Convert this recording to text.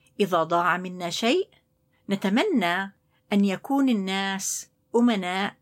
اذا ضاع منا شيء نتمنى ان يكون الناس أمناء